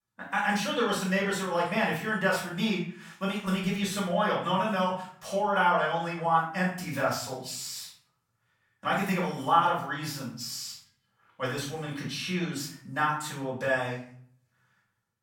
I, I'm sure there were some neighbors that were like, Man, if you're in desperate need, let me let me give you some oil. No, no, no, pour it out. I only want empty vessels. And I can think of a lot of reasons or this woman could choose not to obey